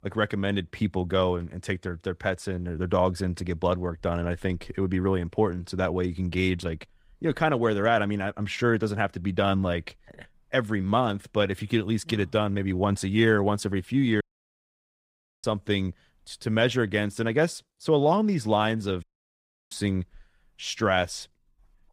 like recommended people go and, and take their their pets in or their dogs in to get blood work done, and I think it would be really important so that way you can gauge like you know kind of where they're at i mean I, i'm sure it doesn't have to be done like every month but if you could at least get it done maybe once a year or once every few years something t- to measure against and i guess so along these lines of reducing stress